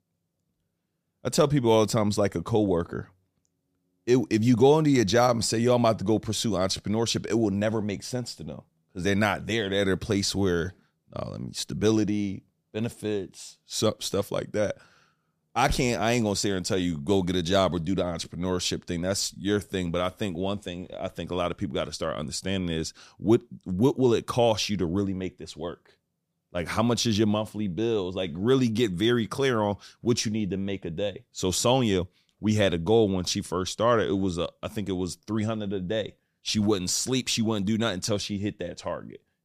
I tell people all the time, it's like a co worker, if you go into your job and say, yo, I'm about to go pursue entrepreneurship, it will never make sense to them because they're not there. They're at a place where let uh, stability, benefits, stuff, stuff like that. I can't I ain't going to sit here and tell you go get a job or do the entrepreneurship thing. That's your thing. But I think one thing I think a lot of people got to start understanding is what what will it cost you to really make this work? Like how much is your monthly bills? Like really get very clear on what you need to make a day. So Sonia, we had a goal when she first started. It was a, I think it was 300 a day. She wouldn't sleep. She wouldn't do nothing until she hit that target.